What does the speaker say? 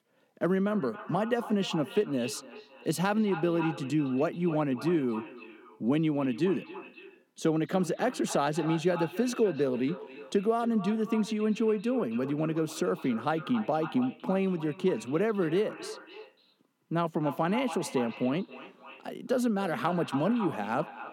and remember my definition of fitness is having the ability to do what you want to do when you want to do it so, when it comes to exercise, it means you have the physical ability to go out and do the things you enjoy doing, whether you wanna go surfing, hiking, biking, playing with your kids, whatever it is. Now, from a financial standpoint, it doesn't matter how much money you have,